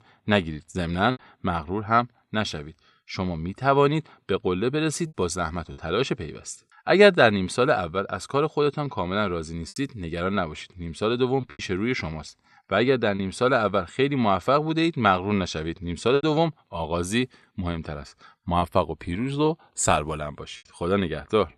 نگیرید ضمنا مغرور هم نشوید شما می توانید به قله برسید با زحمت و تلاش پیوسته اگر در نیم سال اول از کار خودتان کاملا راضی نیستید نگران نباشید نیم سال دوم پیش روی شماست و اگر در نیم سال اول خیلی موفق بوده مغرور نشوید نیم سال دوم آغازی مهمتر است موفق و پیروز و سربلند باشید خدا نگهدار